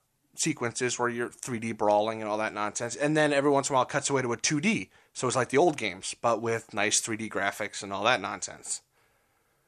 sequences where you're 3D brawling and all that nonsense. And then every once in a while it cuts away to a 2D. So it's like the old games, but with nice 3D graphics and all that nonsense.